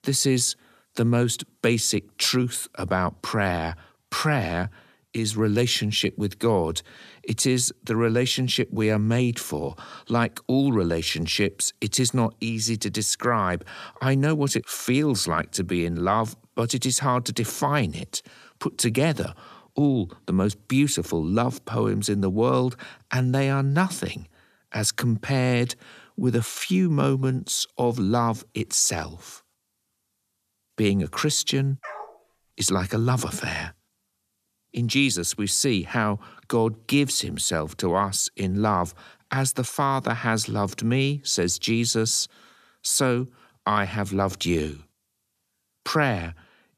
This is the most basic truth about prayer. Prayer is relationship with God. It is the relationship we are made for. Like all relationships, it is not easy to describe. I know what it feels like to be in love, but it is hard to define it. Put together, all the most beautiful love poems in the world, and they are nothing as compared. With a few moments of love itself. Being a Christian is like a love affair. In Jesus, we see how God gives Himself to us in love. As the Father has loved me, says Jesus, so I have loved you. Prayer